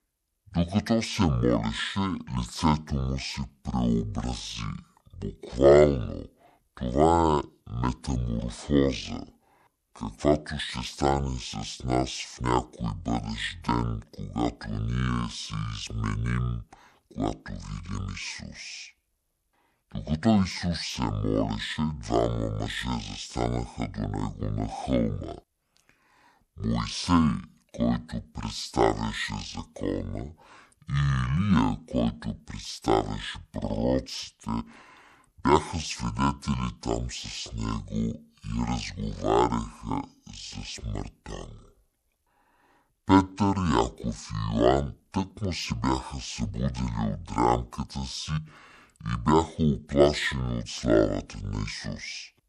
Докато се молеше, лицето му се преобрази. Буквално, това е метаморфоза, каквато ще стане с нас в някой бъдещ ден, когато ние се изменим, когато видим Исус. Докато Исус се молеше, двама мъже застанаха до него на хълма. Моисей, който представяше закона, и Илия, който представяше пророците, бяха свидетели там с него и разговаряха за смъртта му. Петър, Яков и Йоан тъкмо се бяха събудили от дрямката си и бяха оплашени от славата на Исус.